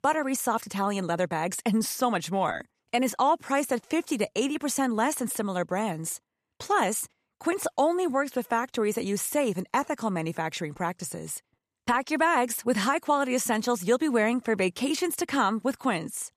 buttery soft Italian leather bags, and so much more. And is all priced at 50 to 80% less than similar brands. Plus, Quince only works with factories that use safe and ethical manufacturing practices pack your bags with high quality essentials you'll be wearing for vacations to come with quince